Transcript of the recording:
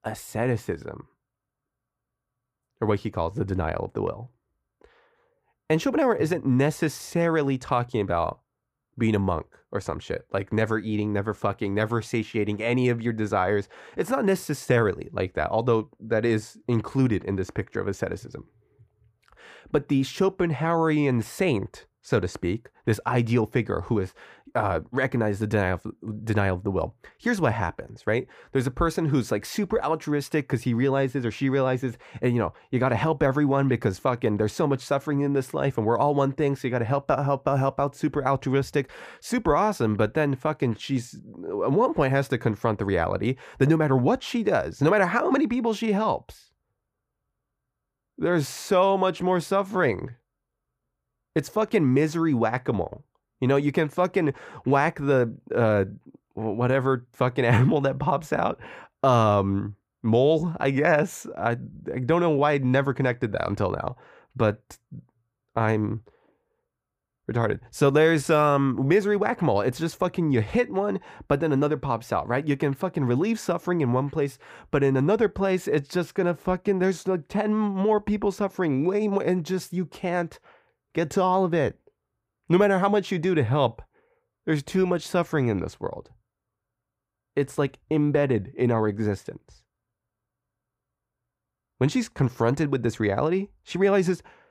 asceticism, or what he calls the denial of the will. And Schopenhauer isn't necessarily talking about being a monk or some shit, like never eating, never fucking, never satiating any of your desires. It's not necessarily like that, although that is included in this picture of asceticism. But the Schopenhauerian saint, so to speak, this ideal figure who has uh, recognized the denial of, denial of the will. Here's what happens, right? There's a person who's like super altruistic because he realizes or she realizes, and you know, you gotta help everyone because fucking there's so much suffering in this life, and we're all one thing, so you gotta help out, help out, help out. Super altruistic, super awesome. But then, fucking, she's at one point has to confront the reality that no matter what she does, no matter how many people she helps. There's so much more suffering. It's fucking misery whack-a-mole. You know, you can fucking whack the uh, whatever fucking animal that pops out. Um, mole, I guess. I, I don't know why I never connected that until now. But I'm. Retarded. So there's um misery whack-a-mole. It's just fucking you hit one, but then another pops out, right? You can fucking relieve suffering in one place, but in another place, it's just gonna fucking, there's like 10 more people suffering, way more, and just you can't get to all of it. No matter how much you do to help, there's too much suffering in this world. It's like embedded in our existence. When she's confronted with this reality, she realizes,